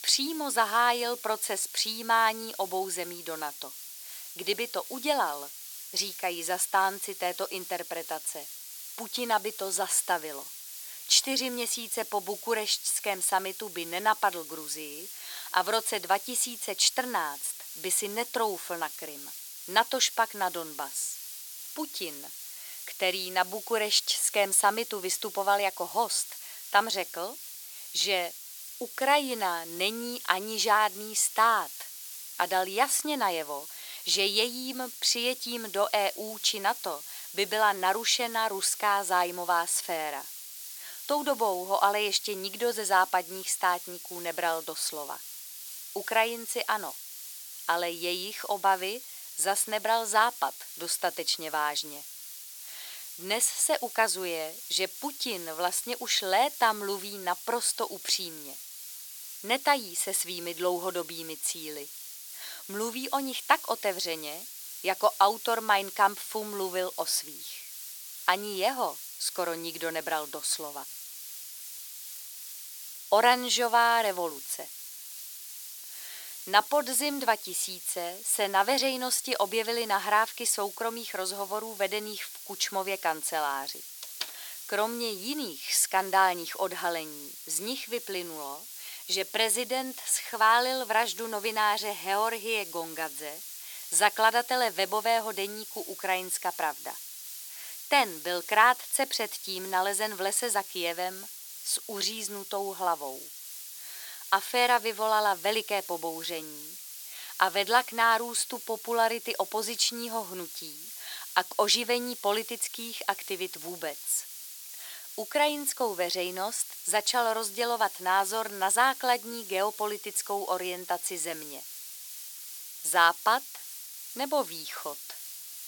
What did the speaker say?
přímo zahájil proces přijímání obou zemí do NATO. Kdyby to udělal, říkají zastánci této interpretace, Putina by to zastavilo. Čtyři měsíce po Bukureštském samitu by nenapadl Gruzii a v roce 2014 by si netroufl na Krym, natož pak na Donbas. Putin který na bukurešťském samitu vystupoval jako host, tam řekl, že Ukrajina není ani žádný stát a dal jasně najevo, že jejím přijetím do EU či NATO by byla narušena ruská zájmová sféra. Tou dobou ho ale ještě nikdo ze západních státníků nebral doslova. Ukrajinci ano, ale jejich obavy zas nebral západ dostatečně vážně. Dnes se ukazuje, že Putin vlastně už léta mluví naprosto upřímně. Netají se svými dlouhodobými cíly. Mluví o nich tak otevřeně, jako autor Mein Kampfu mluvil o svých. Ani jeho skoro nikdo nebral do slova. Oranžová revoluce na podzim 2000 se na veřejnosti objevily nahrávky soukromých rozhovorů vedených v Kučmově kanceláři. Kromě jiných skandálních odhalení z nich vyplynulo, že prezident schválil vraždu novináře Georgie Gongadze, zakladatele webového deníku Ukrajinská pravda. Ten byl krátce předtím nalezen v lese za Kijevem s uříznutou hlavou aféra vyvolala veliké pobouření a vedla k nárůstu popularity opozičního hnutí a k oživení politických aktivit vůbec. Ukrajinskou veřejnost začal rozdělovat názor na základní geopolitickou orientaci země. Západ nebo východ